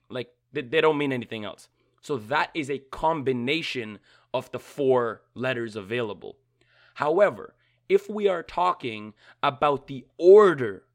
Like, they don't mean anything else. So, that is a combination of the four letters available. However, if we are talking about the order